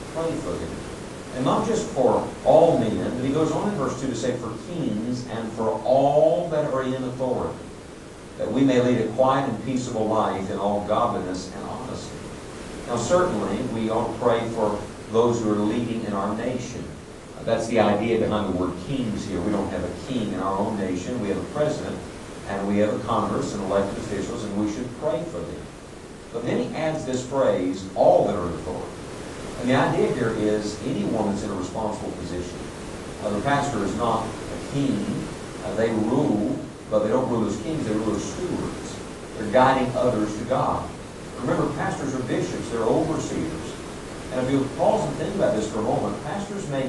pray for them. And not just for all men, but he goes on in verse 2 to say, for kings and for all that are in authority, that we may lead a quiet and peaceable life in all godliness and honesty. Now, certainly, we ought to pray for those who are leading in our nation. Now, that's the idea behind the word kings here. We don't have a king in our own nation, we have a president. And we have a Congress and elected officials, and we should pray for them. But then he adds this phrase all that are in authority. And the idea here is anyone that's in a responsible position. Uh, the pastor is not a king, uh, they rule, but they don't rule as kings, they rule as stewards. They're guiding others to God. But remember, pastors are bishops, they're overseers. And if you pause and think about this for a moment, pastors